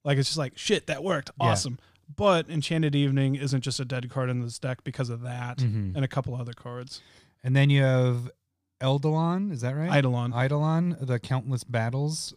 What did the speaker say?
Like, it's just like, shit, that worked. Awesome. Yeah. But Enchanted Evening isn't just a dead card in this deck because of that mm-hmm. and a couple other cards. And then you have, Eidolon. Is that right? Eidolon. Eidolon. The countless battles.